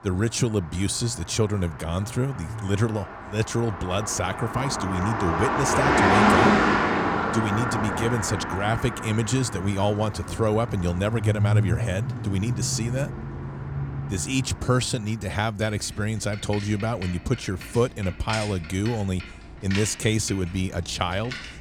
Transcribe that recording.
the ritual abuses the children have gone through, the literal, literal blood sacrifice? Do we need to witness that to wake up? Do we need to be given such graphic images that we all want to throw up and you'll never get them out of your head? Do we need to see that? Does each person need to have that experience I've told you about when you put your foot in a pile of goo, only in this case it would be a child,